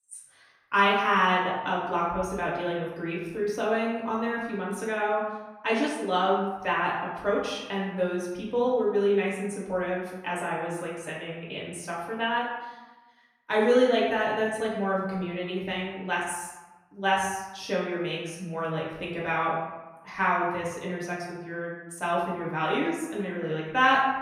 i had a blog post about dealing with grief through sewing on there a few months ago i just love that approach and those people were really nice and supportive as i was like sending in stuff for that i really like that that's like more of a community thing less less show your makes more like think about how this intersects with yourself and your values and i really like that